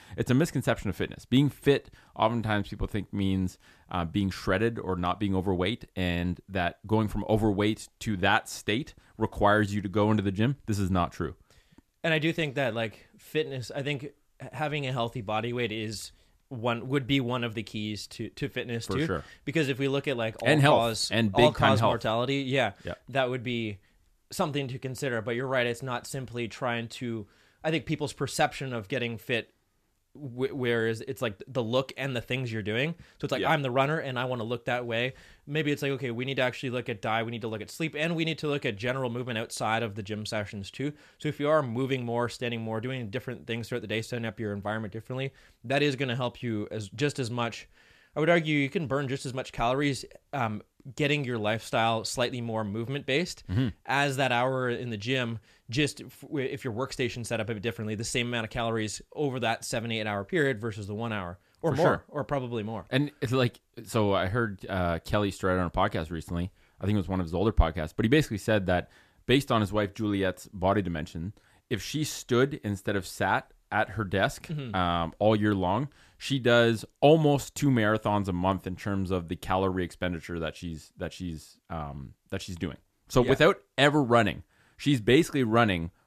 it's a misconception of fitness being fit oftentimes people think means uh, being shredded or not being overweight and that going from overweight to that state requires you to go into the gym this is not true and I do think that like fitness, I think having a healthy body weight is one would be one of the keys to to fitness For too. Sure. Because if we look at like all and health. cause and big all cause health. mortality, yeah, yeah, that would be something to consider. But you're right; it's not simply trying to. I think people's perception of getting fit. Whereas it's like the look and the things you're doing, so it's like yeah. I'm the runner and I want to look that way. Maybe it's like okay, we need to actually look at diet, we need to look at sleep, and we need to look at general movement outside of the gym sessions too. So if you are moving more, standing more, doing different things throughout the day, setting up your environment differently, that is going to help you as just as much. I would argue you can burn just as much calories. um Getting your lifestyle slightly more movement based mm-hmm. as that hour in the gym just f- if your workstation set up a bit differently, the same amount of calories over that seven eight hour period versus the one hour or For more sure. or probably more. And it's like so I heard uh, Kelly stride on a podcast recently. I think it was one of his older podcasts, but he basically said that based on his wife Juliet's body dimension, if she stood instead of sat at her desk mm-hmm. um, all year long, she does almost two marathons a month in terms of the calorie expenditure that she's, that she's, um, that she's doing. So, yeah. without ever running, she's basically running